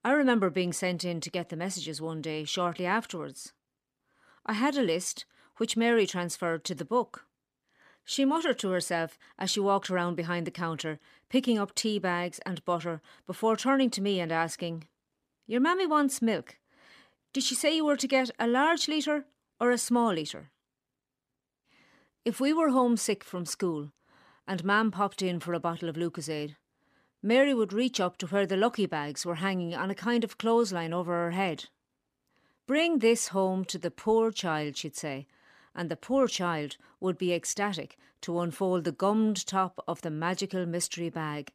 I remember being sent in to get the messages one day, shortly afterwards. I had a list, which Mary transferred to the book. She muttered to herself as she walked around behind the counter, picking up tea bags and butter, before turning to me and asking, Your mammy wants milk. Did she say you were to get a large liter or a small liter? If we were homesick from school, and mam popped in for a bottle of lucasade mary would reach up to where the lucky bags were hanging on a kind of clothesline over her head bring this home to the poor child she'd say and the poor child would be ecstatic to unfold the gummed top of the magical mystery bag